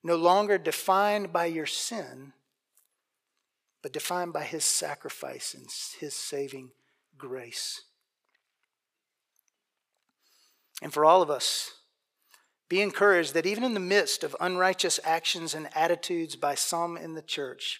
no longer defined by your sin. But defined by his sacrifice and his saving grace. And for all of us, be encouraged that even in the midst of unrighteous actions and attitudes by some in the church,